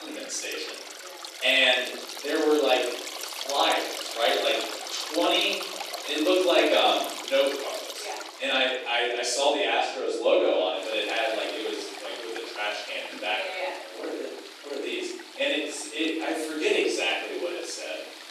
station. Yeah. And there were like flyers, right? Like 20. 20- it looked like um note cards, yeah. And I, I, I, saw the Astros logo on it, but it had like it was like with a trash can in the background. Yeah, yeah, yeah. I'm Like, what are this? What are these? And it's, it. I forget exactly what it said,